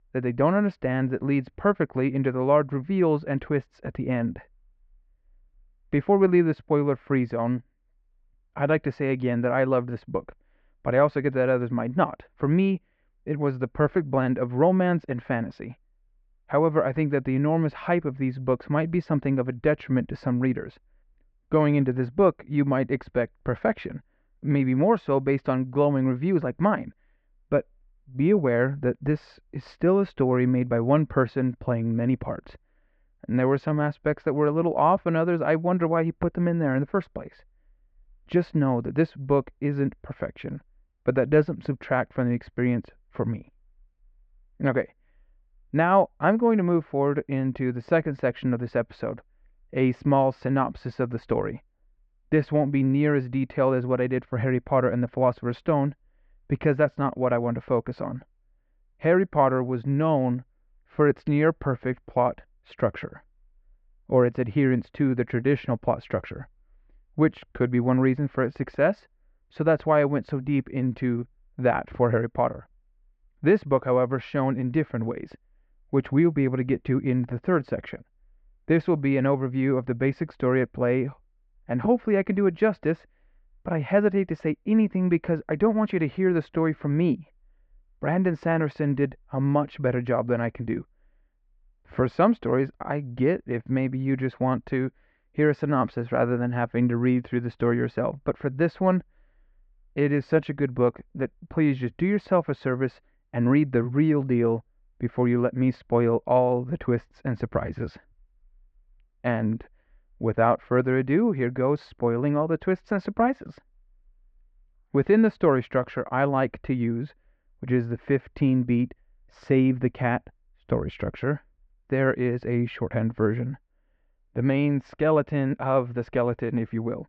that they don't understand that leads perfectly into the large reveals and twists at the end. Before we leave the spoiler free zone, I'd like to say again that I loved this book, but I also get that others might not. For me, it was the perfect blend of romance and fantasy. However, I think that the enormous hype of these books might be something of a detriment to some readers. Going into this book, you might expect perfection, maybe more so based on glowing reviews like mine. But be aware that this is still a story made by one person playing many parts. And there were some aspects that were a little off, and others I wonder why he put them in there in the first place. Just know that this book isn't perfection, but that doesn't subtract from the experience. For me. Okay, now I'm going to move forward into the second section of this episode, a small synopsis of the story. This won't be near as detailed as what I did for Harry Potter and the Philosopher's Stone, because that's not what I want to focus on. Harry Potter was known for its near perfect plot structure, or its adherence to the traditional plot structure, which could be one reason for its success, so that's why I went so deep into that for Harry Potter. This book, however, shown in different ways, which we will be able to get to in the third section. This will be an overview of the basic story at play, and hopefully I can do it justice, but I hesitate to say anything because I don't want you to hear the story from me. Brandon Sanderson did a much better job than I can do. For some stories, I get if maybe you just want to hear a synopsis rather than having to read through the story yourself, but for this one, it is such a good book that please just do yourself a service and read the real deal before you let me spoil all the twists and surprises. And without further ado, here goes spoiling all the twists and surprises. Within the story structure I like to use, which is the 15 beat Save the Cat story structure, there is a shorthand version. The main skeleton of the skeleton, if you will.